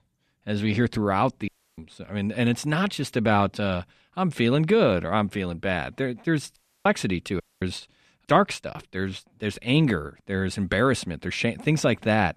as we hear throughout the albums. I mean, and it's not just about uh, I'm feeling good or I'm feeling bad. There, there's complexity to There's Dark stuff. There's, there's anger, there's embarrassment, there's shame, things like that.